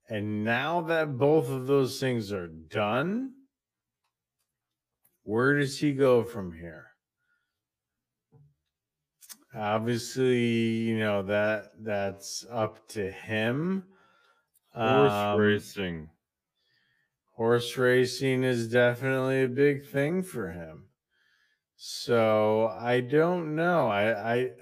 and now that both of those things are done, where does he go from here? Obviously, you know that that's up to him. Horse um, racing, horse racing is definitely a big thing for him. So I don't know. I, I